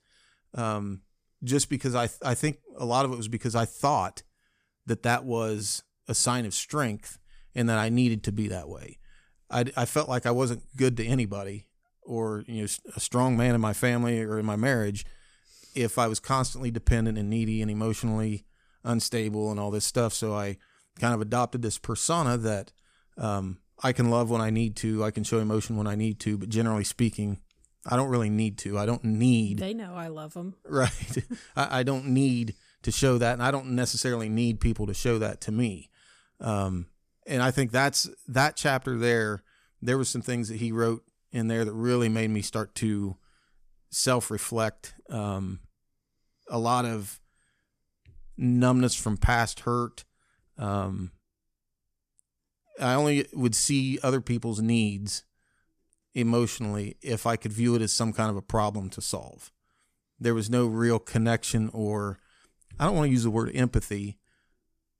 um, just because I th- I think a lot of it was because I thought that that was a sign of strength. And that I needed to be that way. I, I felt like I wasn't good to anybody or you know, a strong man in my family or in my marriage if I was constantly dependent and needy and emotionally unstable and all this stuff. So I kind of adopted this persona that um, I can love when I need to. I can show emotion when I need to. But generally speaking, I don't really need to. I don't need. They know I love them. Right. I, I don't need to show that. And I don't necessarily need people to show that to me. Um, and I think that's that chapter there. There were some things that he wrote in there that really made me start to self reflect. Um, a lot of numbness from past hurt. Um, I only would see other people's needs emotionally if I could view it as some kind of a problem to solve. There was no real connection, or I don't want to use the word empathy